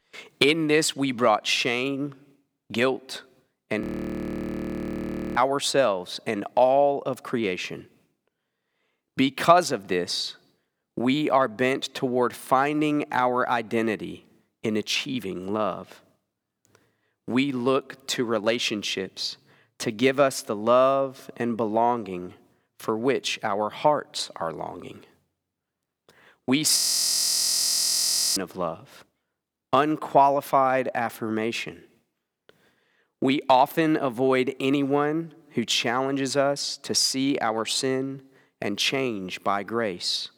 In this, we brought shame, guilt, and ourselves and all of creation. Because of this, we are bent toward finding our identity in achieving love. We look to relationships to give us the love and belonging for which our hearts are longing. We version of love. Unqualified affirmation. We often avoid anyone who challenges us to see our sin and change by grace.